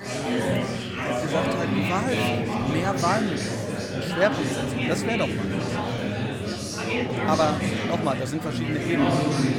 der hat gesagt, halt Wahlpflicht, mehr Wahlmöglichkeiten, Schwerpunktsetzung, das wäre doch mal was. Ne? Aber nochmal, das sind verschiedene Ebenen.